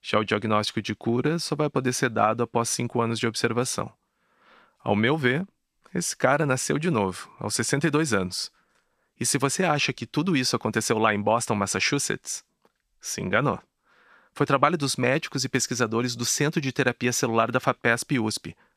Já o diagnóstico de cura só vai poder ser dado após cinco anos de observação. Ao meu ver, esse cara nasceu de novo, aos 62 anos. E se você acha que tudo isso aconteceu lá em Boston, Massachusetts, se enganou! Foi trabalho dos médicos e pesquisadores do Centro de Terapia Celular da FAPESP-USP,